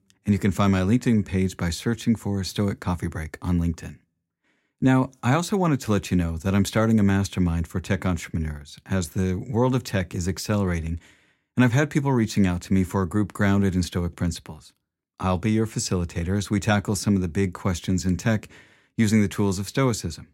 and you can find my LinkedIn page by searching for Stoic Coffee Break on LinkedIn. Now, I also wanted to let you know that I'm starting a mastermind for tech entrepreneurs as the world of tech is accelerating, and I've had people reaching out to me for a group grounded in Stoic principles. I'll be your facilitator as we tackle some of the big questions in tech using the tools of Stoicism.